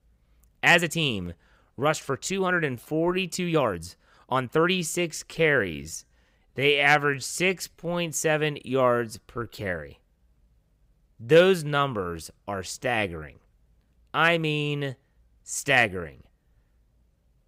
as a team rushed for 242 yards on 36 carries. They averaged 6.7 yards per carry. Those numbers are staggering. I mean staggering.